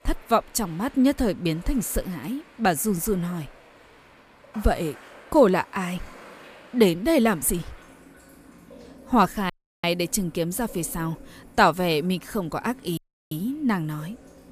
Thất vọng trong mắt nhất thời biến thành sợ hãi, bà run run hỏi. Vậy cô là ai? Đến đây làm gì? Hoa Khai để trường kiếm ra phía sau, tỏ vẻ mình không có ác ý, nàng nói.